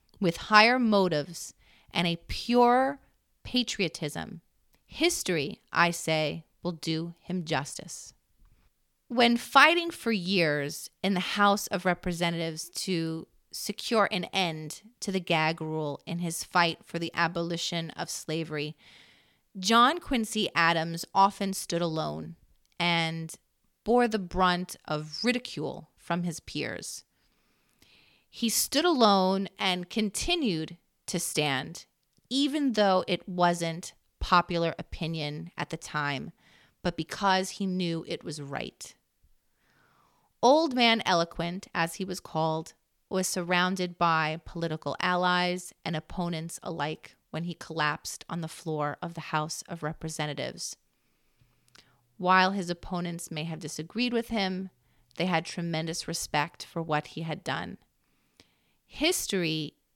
with higher motives and a pure patriotism history i say will do him justice when fighting for years in the House of Representatives to secure an end to the gag rule in his fight for the abolition of slavery, John Quincy Adams often stood alone and bore the brunt of ridicule from his peers. He stood alone and continued to stand, even though it wasn't popular opinion at the time, but because he knew it was right. Old Man Eloquent, as he was called, was surrounded by political allies and opponents alike when he collapsed on the floor of the House of Representatives. While his opponents may have disagreed with him, they had tremendous respect for what he had done. History